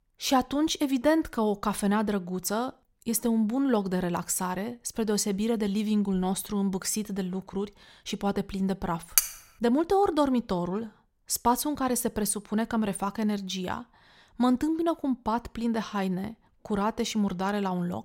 Și atunci, evident, că o cafenea drăguță. Este un bun loc de relaxare, spre deosebire de livingul nostru îmbuxit de lucruri și poate plin de praf. De multe ori dormitorul, spațiul în care se presupune că îmi refac energia, mă întâmpină cu un pat plin de haine, curate și murdare la un